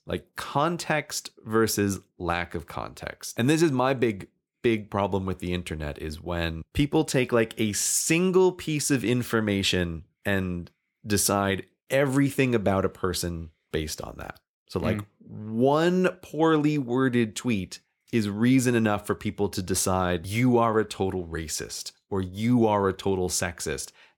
like context versus lack of context. And this is my big, big problem with the internet is when people take like a single piece of information and decide. Everything about a person based on that. So, like, mm. one poorly worded tweet is reason enough for people to decide you are a total racist or you are a total sexist.